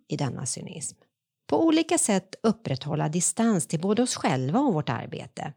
i denna cynism? På olika sätt upprätthålla distans till både oss själva och vårt arbete.